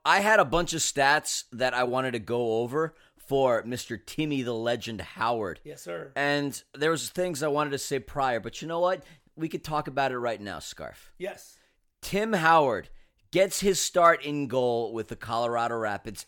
I had a bunch of stats that I wanted to go over for mr timmy the legend howard yes sir and there was things i wanted to say prior but you know what we could talk about it right now scarf yes tim howard gets his start in goal with the colorado rapids